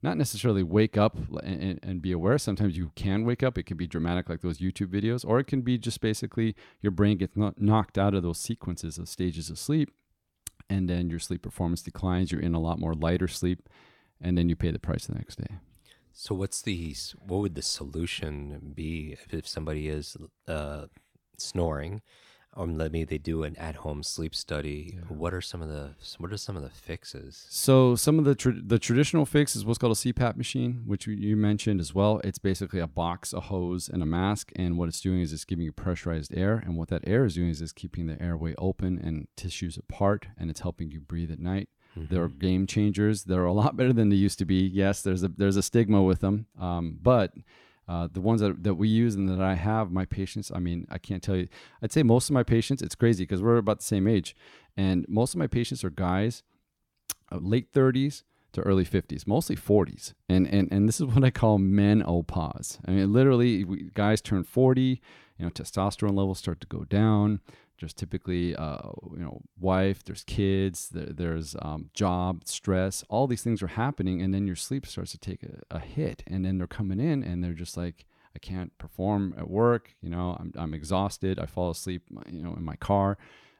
not necessarily wake up and, and, and be aware. Sometimes you can wake up; it can be dramatic, like those YouTube videos, or it can be just basically your brain gets kn- knocked out of those sequences of stages of sleep, and then your sleep performance declines. You're in a lot more lighter sleep, and then you pay the price the next day. So, what's the what would the solution be if, if somebody is uh, snoring? Or um, let me—they do an at-home sleep study. Yeah. What are some of the what are some of the fixes? So some of the tra- the traditional fixes is what's called a CPAP machine, which you mentioned as well. It's basically a box, a hose, and a mask. And what it's doing is it's giving you pressurized air. And what that air is doing is it's keeping the airway open and tissues apart, and it's helping you breathe at night. Mm-hmm. They're game changers. They're a lot better than they used to be. Yes, there's a there's a stigma with them, um, but. Uh, the ones that, that we use and that i have my patients i mean i can't tell you i'd say most of my patients it's crazy because we're about the same age and most of my patients are guys of late 30s to early 50s mostly 40s and and, and this is what i call menopause i mean literally we, guys turn 40 you know testosterone levels start to go down there's typically, uh, you know, wife. There's kids. There's um, job stress. All these things are happening, and then your sleep starts to take a, a hit. And then they're coming in, and they're just like, I can't perform at work. You know, I'm I'm exhausted. I fall asleep, you know, in my car.